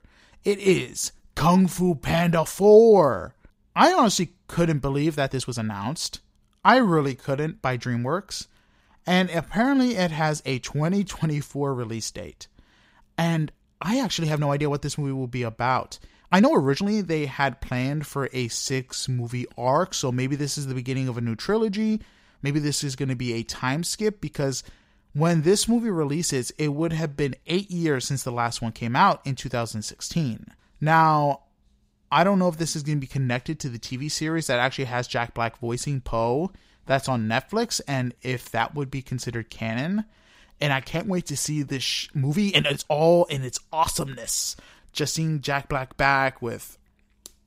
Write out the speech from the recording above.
It is Kung Fu Panda 4. I honestly couldn't believe that this was announced. I really couldn't by DreamWorks. And apparently, it has a 2024 release date. And I actually have no idea what this movie will be about. I know originally they had planned for a six movie arc, so maybe this is the beginning of a new trilogy. Maybe this is going to be a time skip because when this movie releases, it would have been eight years since the last one came out in 2016. Now, I don't know if this is going to be connected to the TV series that actually has Jack Black voicing Poe that's on Netflix and if that would be considered canon. And I can't wait to see this sh- movie and it's all in its awesomeness. Just seeing Jack Black back with,